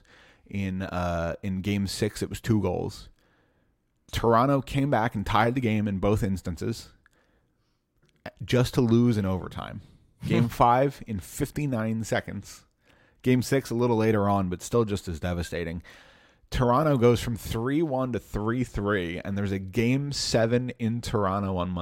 In uh, in game six, it was two goals. Toronto came back and tied the game in both instances, just to lose in overtime. Game five in fifty nine seconds. Game six a little later on, but still just as devastating. Toronto goes from three one to three three, and there's a game seven in Toronto on